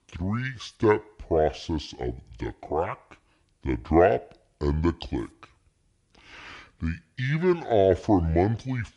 three-step process of the crack, the drop, and the click. They even offer monthly